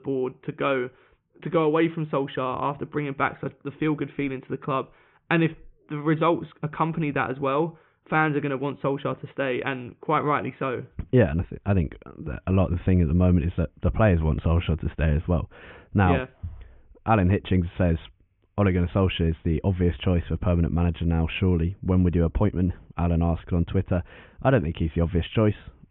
board to go to go away from Solskjaer after bringing back the feel good feeling to the club. And if the results accompany that as well, fans are going to want Solskjaer to stay, and quite rightly so. Yeah, and I, th- I think a lot of the thing at the moment is that the players want Solskjaer to stay as well. Now, yeah. Alan Hitchings says. Oleg is the obvious choice for permanent manager now, surely. When would do appointment, Alan asked on Twitter, I don't think he's the obvious choice